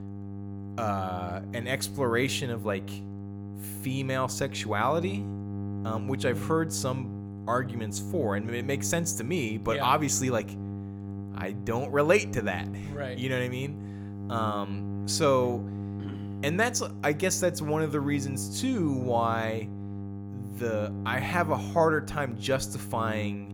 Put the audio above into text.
uh, an exploration of like female sexuality, um, which I've heard some arguments for and it makes sense to me, but yeah. obviously like, I don't relate to that, right. You know what I mean? Um, so and that's I guess that's one of the reasons too why the I have a harder time justifying